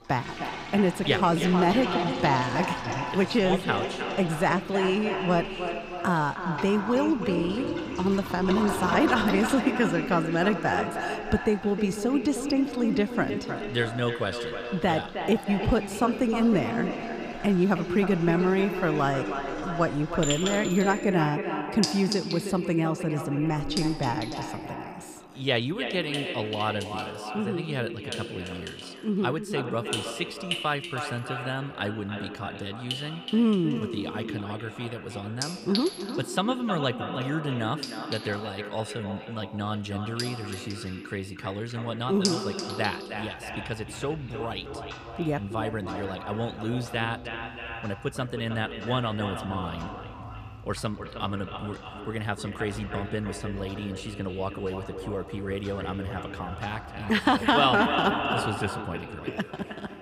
bag and it's a yes. cosmetic bag, mm-hmm. which is pouch. exactly what uh, they will be on the feminine side, obviously, because they're cosmetic bags, but they will be so distinctly different. There's no question that yeah. if you put something in there and you have a pretty good memory for like, what you put in there, you're not gonna confuse it with something else that is a matching bag to something else. Yeah, you were getting a lot of these. because mm-hmm. I think you had it like a couple of years. Mm-hmm. I would say roughly sixty five percent of them, I wouldn't be caught dead using mm. with the iconography that was on them. Mm-hmm. But some of them are like weird enough that they're like also like non gendery. They're just using crazy colors and whatnot. Mm-hmm. That I was like, that yes, because it's so bright yep. and vibrant that you're like, I won't lose that when i put something in that one i'll know it's mine or some i'm going to we're, we're going to have some crazy bump in with some lady and she's going to walk away with a qrp radio and i'm going to have a compact and i'm like well this was disappointing for me